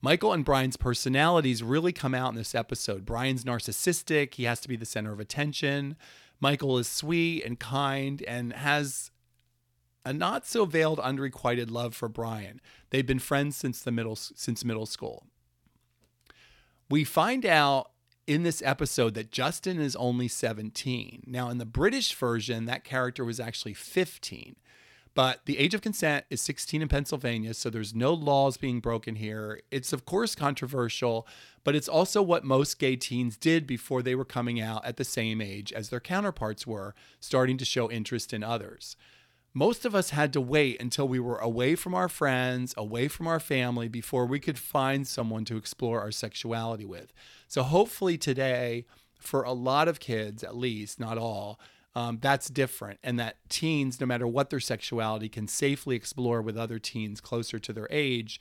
Michael and Brian's personalities really come out in this episode. Brian's narcissistic, he has to be the center of attention. Michael is sweet and kind and has a not so veiled unrequited love for Brian. They've been friends since the middle since middle school. We find out in this episode, that Justin is only 17. Now, in the British version, that character was actually 15, but the age of consent is 16 in Pennsylvania, so there's no laws being broken here. It's, of course, controversial, but it's also what most gay teens did before they were coming out at the same age as their counterparts were, starting to show interest in others. Most of us had to wait until we were away from our friends, away from our family, before we could find someone to explore our sexuality with. So, hopefully, today, for a lot of kids, at least not all, um, that's different. And that teens, no matter what their sexuality, can safely explore with other teens closer to their age